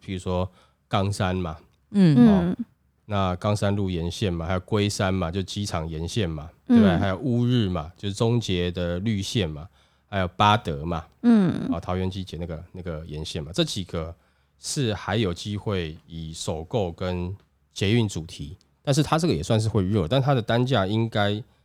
比如说。冈山嘛，嗯，哦、那冈山路沿线嘛，还有龟山嘛，就机场沿线嘛，嗯、对,对还有乌日嘛，就是中捷的绿线嘛，还有八德嘛，嗯，啊、哦，桃园中捷那个那个沿线嘛，这几个是还有机会以首购跟捷运主题，但是它这个也算是会热，但它的单价应该